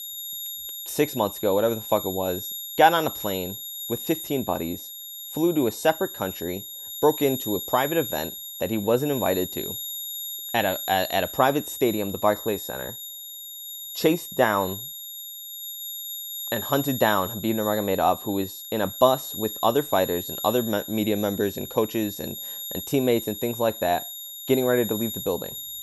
six months ago, whatever the fuck it was, got on a plane with fifteen buddies, flew to a separate country, broke into a private event that he wasn't invited to. At a, at a private stadium, the Barclays Center, chased down and hunted down Habib Naragamedov, who was in a bus with other fighters and other media members and coaches and, and teammates and things like that, getting ready to leave the building.